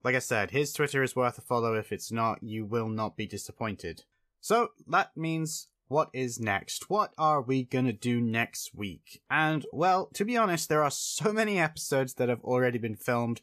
Like I said, his Twitter is worth a follow. If it's not, you will not be disappointed. So, that means, what is next? What are we gonna do next week? And, well, to be honest, there are so many episodes that have already been filmed